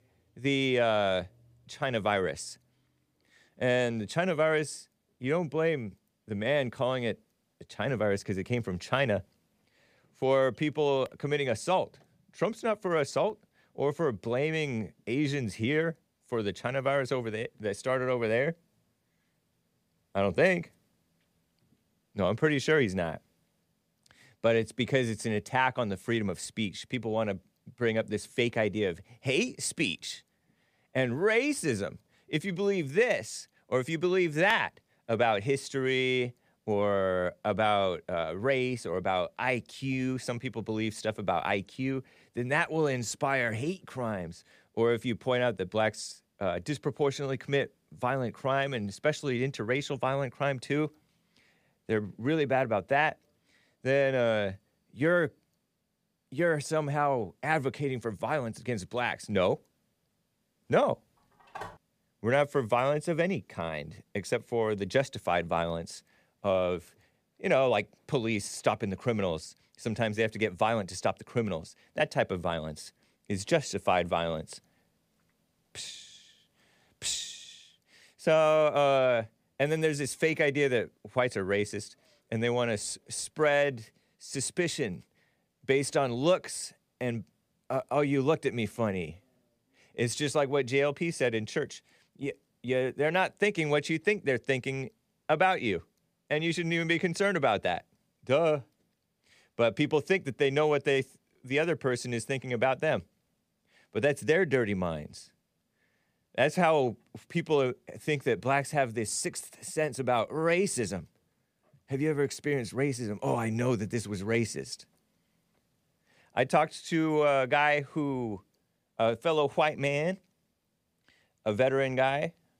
the uh, China virus. And the China virus—you don't blame the man calling it the China virus because it came from China—for people committing assault. Trump's not for assault or for blaming Asians here for the China virus over there, that started over there. I don't think. No, I'm pretty sure he's not. But it's because it's an attack on the freedom of speech. People want to bring up this fake idea of hate speech and racism. If you believe this, or if you believe that about history, or about uh, race, or about IQ, some people believe stuff about IQ, then that will inspire hate crimes. Or if you point out that blacks uh, disproportionately commit violent crime and especially interracial violent crime too they're really bad about that then uh you're you're somehow advocating for violence against blacks no no we're not for violence of any kind except for the justified violence of you know like police stopping the criminals sometimes they have to get violent to stop the criminals that type of violence is justified violence psh, psh. So, uh, and then there's this fake idea that whites are racist and they want to s- spread suspicion based on looks and, uh, oh, you looked at me funny. It's just like what JLP said in church. You, you, they're not thinking what you think they're thinking about you. And you shouldn't even be concerned about that. Duh. But people think that they know what they th- the other person is thinking about them, but that's their dirty minds that's how people think that blacks have this sixth sense about racism have you ever experienced racism oh i know that this was racist i talked to a guy who a fellow white man a veteran guy